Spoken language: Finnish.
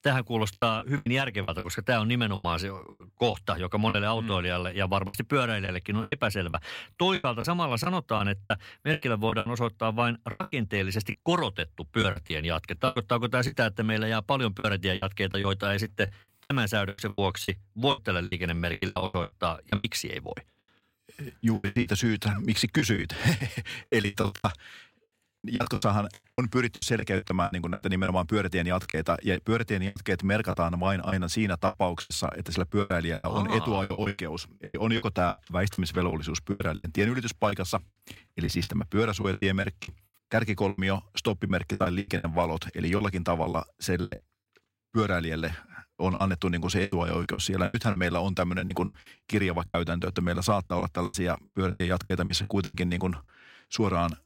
Tähän kuulostaa hyvin järkevältä, koska tämä on nimenomaan se kohta, joka monelle autoilijalle ja varmasti pyöräilijällekin on epäselvä. Toisaalta samalla sanotaan, että merkillä voidaan osoittaa vain rakenteellisesti korotettu pyörätien jatke. Tarkoittaako tämä sitä, että meillä jää paljon pyörätien jatkeita, joita ei sitten tämän säädöksen vuoksi voi tällä liikennemerkillä osoittaa ja miksi ei voi? Juuri siitä syytä, miksi kysyit. Eli tuota Jatkossahan on pyritty selkeyttämään niin näitä nimenomaan pyörätien jatkeita, ja pyörätien jatkeet merkataan vain aina siinä tapauksessa, että sillä pyöräilijällä on etuajo-oikeus. Eli on joko tämä väistämisvelvollisuus pyöräilijän tien ylityspaikassa, eli siis tämä pyöräsuojatiemerkki, kärkikolmio, stoppimerkki tai liikennevalot, eli jollakin tavalla sille pyöräilijälle on annettu niin se etuajo-oikeus siellä. Nythän meillä on tämmöinen niin kirjava käytäntö, että meillä saattaa olla tällaisia pyörätien jatkeita, missä kuitenkin niin suoraan,